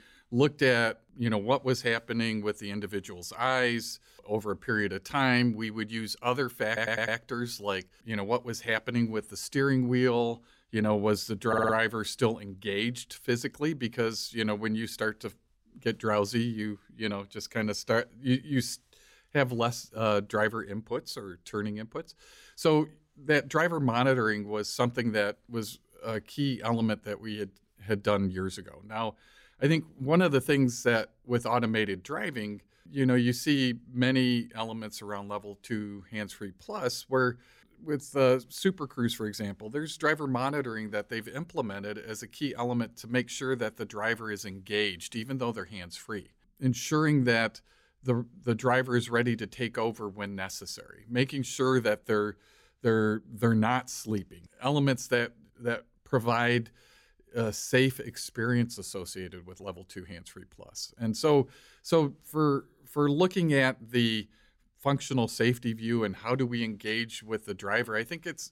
looked at you know what was happening with the individual's eyes over a period of time we would use other factors like you know what was happening with the steering wheel you know was the driver still engaged physically because you know when you start to get drowsy you you know just kind of start you you st- have less uh, driver inputs or turning inputs so that driver monitoring was something that was a key element that we had, had done years ago now i think one of the things that with automated driving you know you see many elements around level two hands free plus where with the super cruise for example there's driver monitoring that they've implemented as a key element to make sure that the driver is engaged even though they're hands free ensuring that the, the driver is ready to take over when necessary, making sure that they're, they're, they're not sleeping. Elements that, that provide a safe experience associated with level two hands-free plus. And so so for, for looking at the functional safety view and how do we engage with the driver, I think it's,